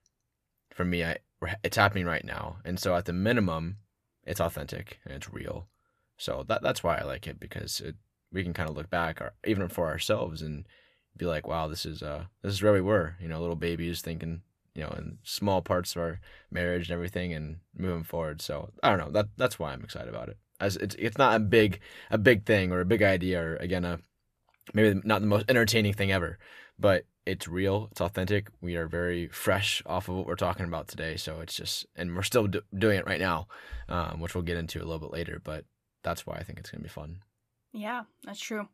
for me, I, it's happening right now. And so at the minimum, it's authentic, and it's real. So that that's why I like it, because it, we can kind of look back or even for ourselves and, be like, wow! This is uh, this is where we were, you know, little babies thinking, you know, in small parts of our marriage and everything, and moving forward. So I don't know that that's why I'm excited about it. As it's it's not a big a big thing or a big idea, or again, a maybe not the most entertaining thing ever, but it's real. It's authentic. We are very fresh off of what we're talking about today, so it's just, and we're still do- doing it right now, um, which we'll get into a little bit later. But that's why I think it's gonna be fun. Yeah, that's true.